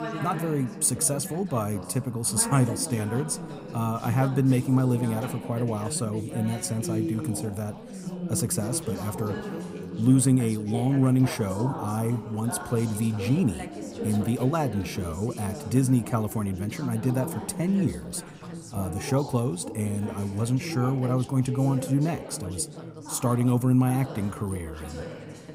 not very successful by typical societal standards uh, i have been making my living at it for quite a while so in that sense i do consider that a success but after losing a long-running show i once played the genie in the aladdin show at disney california adventure and i did that for 10 years uh, the show closed and i wasn't sure what i was going to go on to do next i was starting over in my acting career and